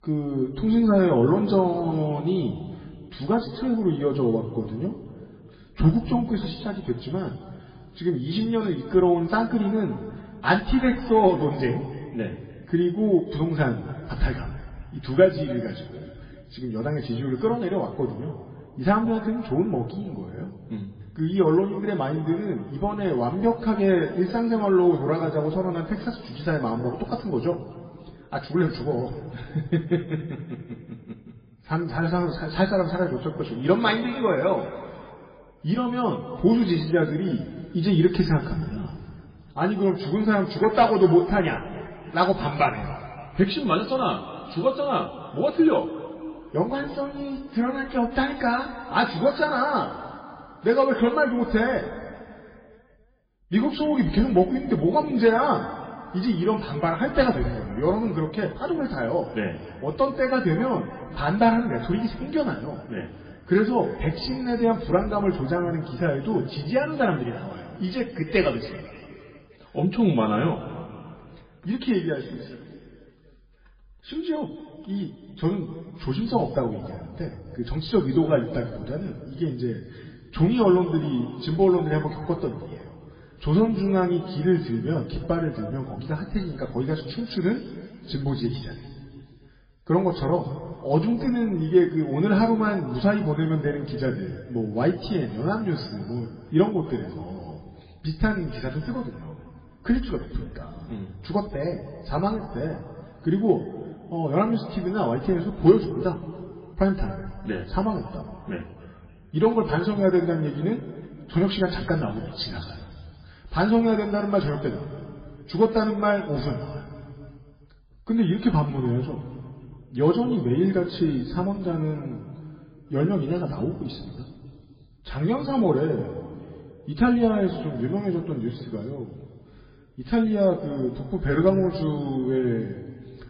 그 통신사의 언론전이 두 가지 트랙으로 이어져 왔거든요. 조국 정국에서 시작이 됐지만 지금 20년을 이끌어온 쌍끌리는 안티 백서 논쟁, 네, 그리고 부동산 박탈감 이두 가지를 가지고 지금 여당의 지지율을 끌어내려 왔거든요. 이 사람들한테는 좋은 먹이인 거예요. 음. 그이 언론인들의 마인드는 이번에 완벽하게 일상생활로 돌아가자고 선언한 텍사스 주지사의 마음하고 똑같은 거죠. 아죽을려면 죽어. 살살 살, 살, 살 사람 살아야어을 것이요. 이런 마인드인 거예요. 이러면 보수 지지자들이 이제 이렇게 생각합니다. 아니 그럼 죽은 사람 죽었다고도 못 하냐? 라고 반발해요. 백신 맞았잖아. 죽었잖아. 뭐가 틀려? 연관성이 드러난 게 없다니까. 아 죽었잖아. 내가 왜 그런 말도 못해 미국 소고기 계속 먹고 있는데 뭐가 문제야 이제 이런 반발을 할 때가 되는 거예요 여론은 그렇게 파도를 타요 네. 어떤 때가 되면 반발하는 레토릭이 생겨나요 네. 그래서 백신에 대한 불안감을 조장하는 기사에도 지지하는 사람들이 나와요 이제 그때가 됐습니다 엄청 많아요 이렇게 얘기할 수 있어요 심지어 이 저는 조심성 없다고 얘기하는데 그 정치적 의도가 있다기보다는 이게 이제 종이 언론들이, 진보 언론들이 한번 겪었던 일이에요. 조선중앙이 길을 들면, 깃발을 들면, 거기가 핫해지니까, 거기 가서 춤추는 진보지의 기자들. 그런 것처럼, 어중뜨는 이게 그, 오늘 하루만 무사히 보내면 되는 기자들, 뭐, YTN, 연합뉴스, 뭐, 이런 곳들에서 비슷한 기사들 쓰거든요. 클릭수가 높으니까. 음. 죽었대, 사망했대. 그리고, 어, 연합뉴스 TV나 YTN에서 보여줍니다. 프라임타임에. 네. 사망했다고. 네. 이런 걸 반성해야 된다는 얘기는 저녁 시간 잠깐 나오고 지나가요. 반성해야 된다는 말 저녁 때 나오고, 죽었다는 말 오후에 나와요. 근데 이렇게 반문해야죠. 여전히 매일같이 사망자는 10명 이내가 나오고 있습니다. 작년 3월에 이탈리아에서 좀 유명해졌던 뉴스가요. 이탈리아 그 북부 베르가모주의